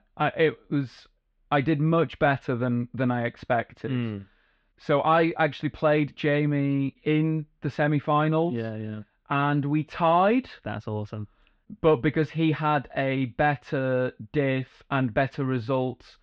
I it was I did much better than than I expected mm. So I actually played Jamie in the semi-finals. Yeah, yeah, and we tied. That's awesome. But because he had a better diff and better results